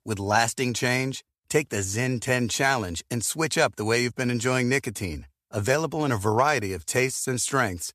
with lasting change. Take the Zen 10 challenge and switch up the way you've been enjoying nicotine. Available in a variety of tastes and strengths,